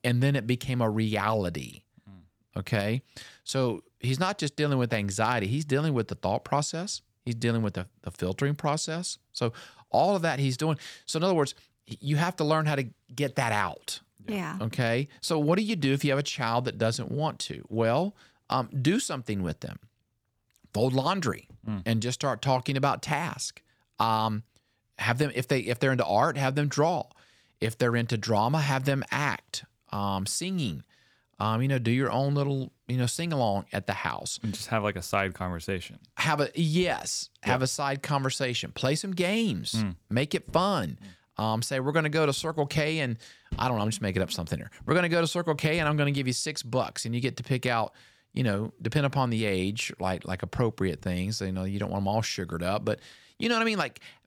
and then it became a reality. Mm. Okay? So he's not just dealing with anxiety, he's dealing with the thought process. He's dealing with the the filtering process. So all of that he's doing. So in other words, you have to learn how to get that out. Yeah. Yeah. Okay. So what do you do if you have a child that doesn't want to? Well, um, do something with them. Fold laundry Mm. and just start talking about task. Um, have them, if they, if they're into art, have them draw. If they're into drama, have them act, um, singing. Um, you know, do your own little you know, sing along at the house, and just have like a side conversation. Have a yes, yep. have a side conversation. Play some games, mm. make it fun. Mm. Um, say we're going to go to Circle K, and I don't know, I'm just making up something here. We're going to go to Circle K, and I'm going to give you six bucks, and you get to pick out, you know, depend upon the age, like like appropriate things. You know, you don't want them all sugared up, but you know what I mean. Like